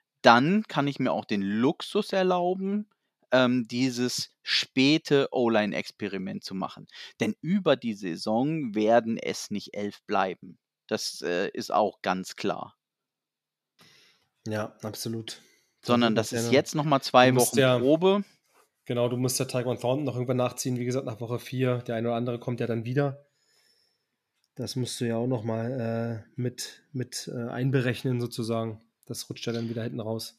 dann kann ich mir auch den Luxus erlauben, ähm, dieses späte O-Line-Experiment zu machen. Denn über die Saison werden es nicht elf bleiben. Das äh, ist auch ganz klar. Ja, absolut. Sondern das ist jetzt noch mal zwei Wochen ja Probe. Genau, du musst der ja Taekwondo Thornton noch irgendwann nachziehen. Wie gesagt, nach Woche vier. Der eine oder andere kommt ja dann wieder. Das musst du ja auch noch mal äh, mit mit äh, einberechnen sozusagen. Das rutscht ja dann wieder hinten raus.